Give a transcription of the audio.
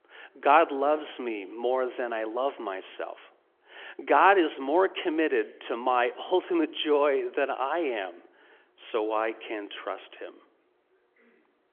God loves me more than I love myself. God is more committed to my ultimate joy than I am, so I can trust him.